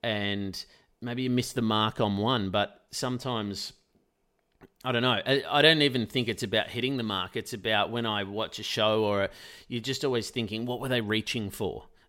and maybe you missed the mark on one, but sometimes. I don't know. I don't even think it's about hitting the mark. It's about when I watch a show, or a, you're just always thinking, what were they reaching for?